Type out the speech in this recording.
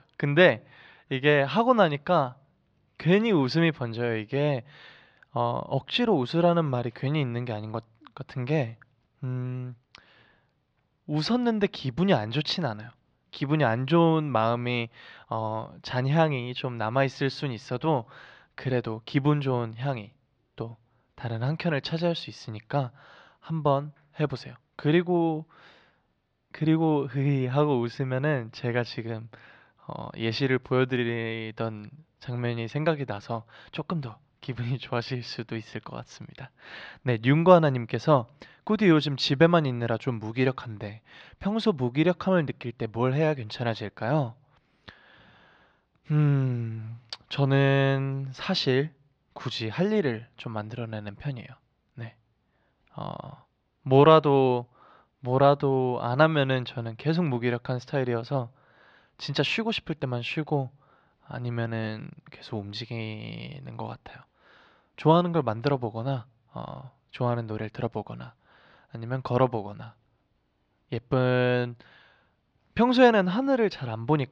근데 이게 하고 나니까 괜히 웃음이 번져요, 이게. 어, 억지로 웃으라는 말이 괜히 있는 게 아닌 것 같은 게 음. 웃었는데 기분이 안 좋진 않아요. 기분이 안 좋은 마음이 어, 잔향이 좀 남아 있을 순 있어도 그래도 기분 좋은 향이 또 다른 한 켠을 찾아할 수 있으니까 한번 해 보세요. 그리고 그리고 흐이 하고 웃으면은 제가 지금 어 예시를 보여드리던 장면이 생각이 나서 조금 더 기분이 좋아질 수도 있을 것 같습니다. 네, 윤관아님께서 꾸디 요즘 집에만 있느라 좀 무기력한데 평소 무기력함을 느낄 때뭘 해야 괜찮아질까요? 음, 저는 사실 굳이 할 일을 좀 만들어내는 편이에요. 네, 어 뭐라도 뭐라도 안 하면은 저는 계속 무기력한 스타일이어서 진짜 쉬고 싶을 때만 쉬고 아니면은 계속 움직이는 것 같아요. 좋아하는 걸 만들어 보거나 어 좋아하는 노래를 들어 보거나 아니면 걸어 보거나 예쁜 평소에는 하늘을 잘안